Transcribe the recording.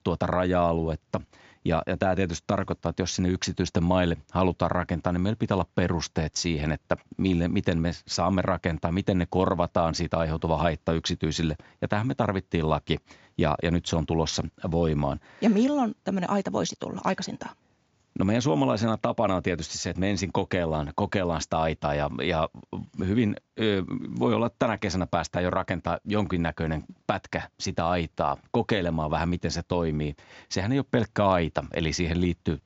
tuota raja-aluetta. Ja, ja tämä tietysti tarkoittaa, että jos sinne yksityisten maille halutaan rakentaa, niin meillä pitää olla perusteet siihen, että mille, miten me saamme rakentaa, miten ne korvataan siitä aiheutuva haitta yksityisille. Ja tähän me tarvittiin laki, ja, ja nyt se on tulossa voimaan. Ja milloin tämmöinen aita voisi tulla aikaisintaan? No meidän suomalaisena tapana on tietysti se, että me ensin kokeillaan, kokeillaan sitä aitaa ja, ja hyvin voi olla, että tänä kesänä päästään jo jonkin näköinen pätkä sitä aitaa, kokeilemaan vähän miten se toimii. Sehän ei ole pelkkä aita eli siihen liittyy